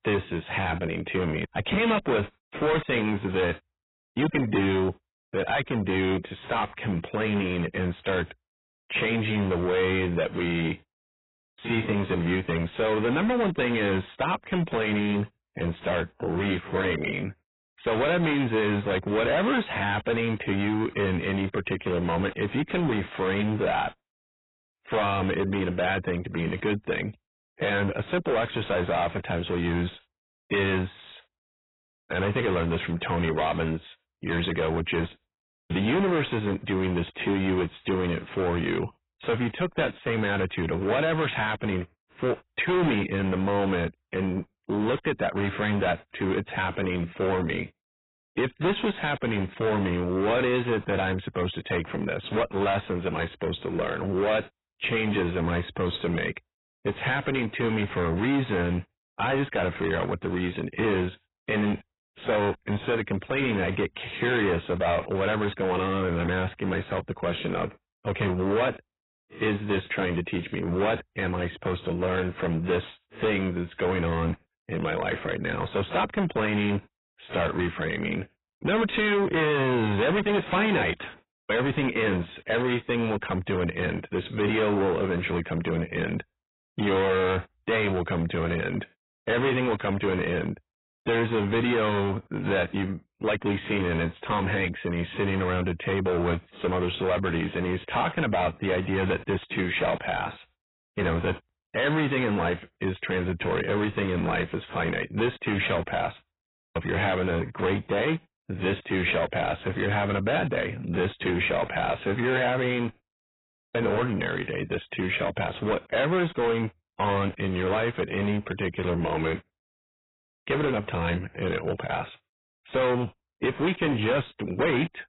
this is happening to me. I came up with four things that you can do that I can do to stop complaining and start changing the way that we see things and view things. So, the number one thing is stop complaining and start reframing. So, what that means is like whatever's happening to you in any particular moment, if you can reframe that. From it being a bad thing to being a good thing. And a simple exercise oftentimes we'll use is, and I think I learned this from Tony Robbins years ago, which is the universe isn't doing this to you, it's doing it for you. So if you took that same attitude of whatever's happening to me in the moment and looked at that, reframed that to it's happening for me. If this was happening for me, what is it that I'm supposed to take from this? What lessons am I supposed to learn? What Changes am I supposed to make? It's happening to me for a reason. I just got to figure out what the reason is. And in, so instead of complaining, I get curious about whatever's going on. And I'm asking myself the question of okay, what is this trying to teach me? What am I supposed to learn from this thing that's going on in my life right now? So stop complaining, start reframing. Number two is everything is finite. Everything ends. Everything will come to an end. This video will eventually come to an end. Your day will come to an end. Everything will come to an end. There's a video that you've likely seen, and it's Tom Hanks, and he's sitting around a table with some other celebrities, and he's talking about the idea that this too shall pass. You know, that everything in life is transitory, everything in life is finite. This too shall pass. If you're having a great day, this too shall pass. If you're having a bad day, this too shall pass. If you're having an ordinary day, this too shall pass. Whatever is going on in your life at any particular moment, give it enough time and it will pass. So if we can just wait,